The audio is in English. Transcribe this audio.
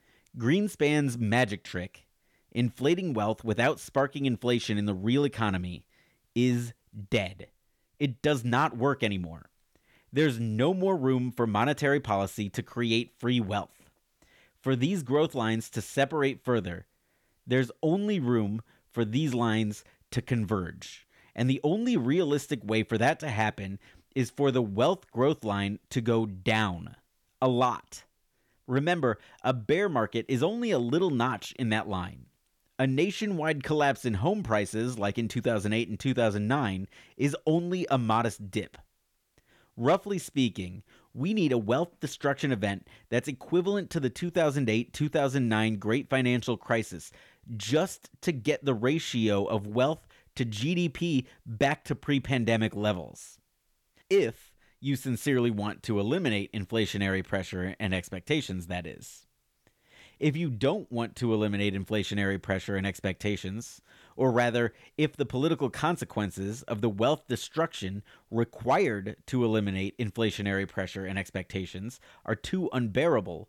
Greenspan's magic trick, inflating wealth without sparking inflation in the real economy, is dead. It does not work anymore. There's no more room for monetary policy to create free wealth. For these growth lines to separate further, there's only room for these lines to converge. And the only realistic way for that to happen is for the wealth growth line to go down. A lot. Remember, a bear market is only a little notch in that line. A nationwide collapse in home prices, like in 2008 and 2009, is only a modest dip. Roughly speaking, we need a wealth destruction event that's equivalent to the 2008 2009 great financial crisis just to get the ratio of wealth. To GDP back to pre pandemic levels, if you sincerely want to eliminate inflationary pressure and expectations, that is. If you don't want to eliminate inflationary pressure and expectations, or rather, if the political consequences of the wealth destruction required to eliminate inflationary pressure and expectations are too unbearable,